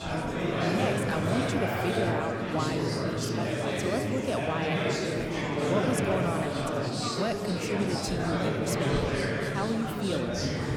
Next, I want you to figure out why you overspent. So let's look at why it happened. What was going on at the time? What contributed to you overspending? How are you feeling?